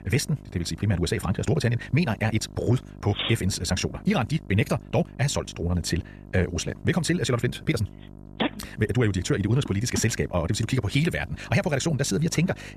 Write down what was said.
Vesten, det vil sige primært USA, Frankrig og Storbritannien, mener er et brud på FN's sanktioner. Iran, de benægter, dog at er solgt dronerne til øh, Rusland. Velkommen til uh, Charlotte Flint Petersen. Tak. Du er jo direktør i det udenrigspolitiske selskab, og det vil sige du kigger på hele verden. Og her på redaktionen, der sidder vi og tænker,